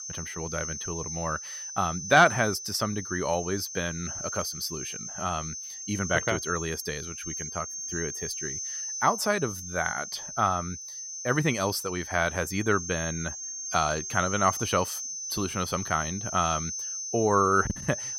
which I'm sure we'll dive into a little more. Um, that has to some degree always been a custom solution, um, even back okay. to its earliest days, which we can talk through its history. Outside of that, um, everything else that we've had has either been uh, kind of an off the shelf solution of some kind. Um, or